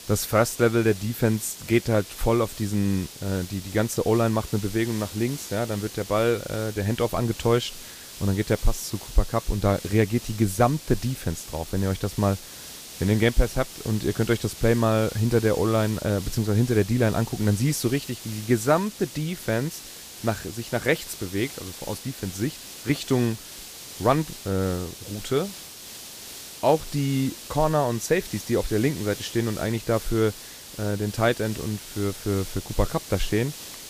Das First Level der Defense geht halt voll auf diesen, äh, die, die ganze O-Line macht eine Bewegung nach links, ja dann wird der Ball, äh, der Handoff angetäuscht und dann geht der Pass zu Cooper Cup und da reagiert die gesamte Defense drauf. Wenn ihr euch das mal, wenn ihr einen Game Pass habt und ihr könnt euch das Play mal hinter der O-Line, äh, beziehungsweise hinter der D-Line angucken, dann siehst du richtig, wie die gesamte Defense. Nach, sich nach rechts bewegt, also aus Defense-Sicht, Richtung Run-Route. Äh, auch die Corner und Safeties, die auf der linken Seite stehen und eigentlich dafür äh, den Tight End und für, für, für Cooper Cup da stehen.